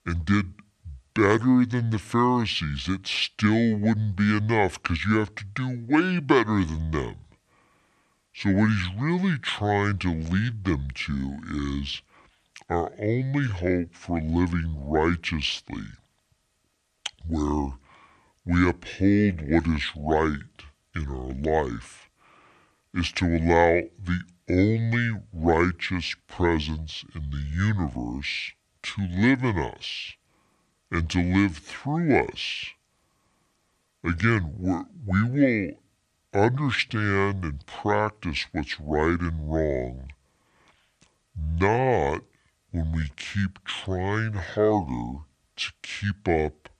and did better than the pharisees it still wouldn't be enough because you have to do way better than them so, what he's really trying to lead them to is our only hope for living righteously, where we uphold what is right in our life, is to allow the only righteous presence in the universe to live in us and to live through us. Again, we're, we will understand and practice what's right and wrong, not when we keep trying harder to keep up